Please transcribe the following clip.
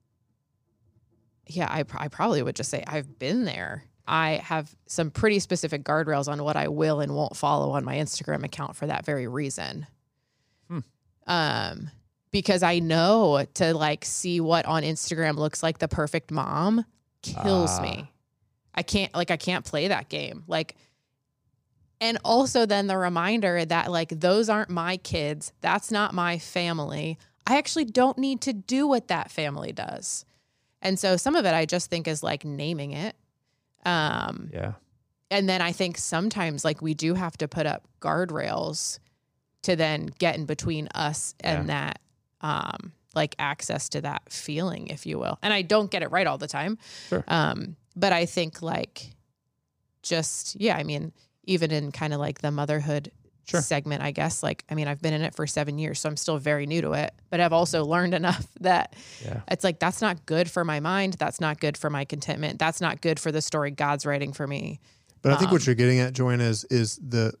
Yeah, I I probably would just say I've been there. I have some pretty specific guardrails on what I will and won't follow on my Instagram account for that very reason. Hmm. Um because i know to like see what on instagram looks like the perfect mom kills uh, me i can't like i can't play that game like and also then the reminder that like those aren't my kids that's not my family i actually don't need to do what that family does and so some of it i just think is like naming it um yeah and then i think sometimes like we do have to put up guardrails to then get in between us and yeah. that um like access to that feeling if you will and i don't get it right all the time sure. um but i think like just yeah i mean even in kind of like the motherhood sure. segment i guess like i mean i've been in it for seven years so i'm still very new to it but i've also learned enough that yeah. it's like that's not good for my mind that's not good for my contentment that's not good for the story god's writing for me but um, i think what you're getting at joanna is is the it,